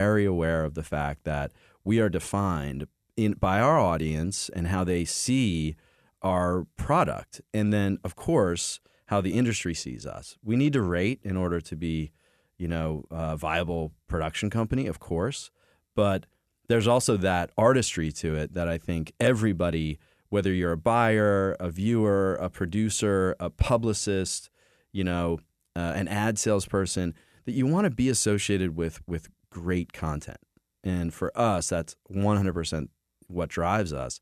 aware of the fact that we are defined in, by our audience and how they see our product and then, of course, how the industry sees us. we need to rate in order to be, you know, a viable production company, of course but there's also that artistry to it that i think everybody, whether you're a buyer, a viewer, a producer, a publicist, you know, uh, an ad salesperson, that you want to be associated with, with great content. and for us, that's 100% what drives us.